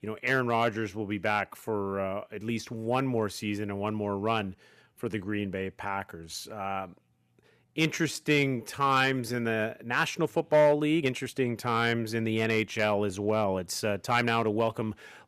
you know, Aaron Rodgers will be back for uh, at least one more season and one more run for the Green Bay Packers. Uh, interesting times in the national football league interesting times in the nhl as well it's uh, time now to welcome